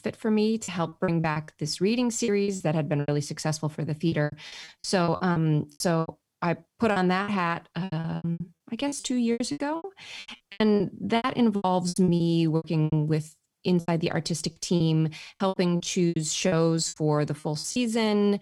fit for me to help bring back this reading series that had been really successful for the theater. So, um, so I put on that hat. Um, I guess two years ago, and that involves me working with inside the artistic team, helping choose shows for the full season,